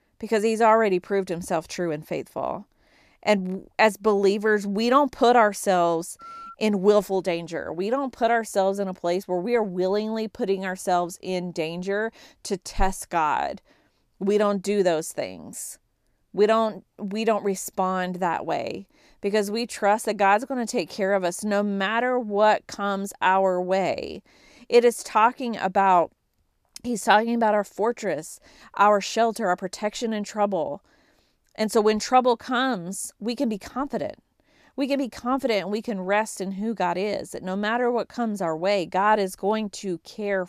because he's already proved himself true and faithful and as believers we don't put ourselves in willful danger we don't put ourselves in a place where we are willingly putting ourselves in danger to test god we don't do those things we don't we don't respond that way because we trust that god's going to take care of us no matter what comes our way it is talking about He's talking about our fortress, our shelter, our protection in trouble. And so when trouble comes, we can be confident. We can be confident and we can rest in who God is, that no matter what comes our way, God is going to care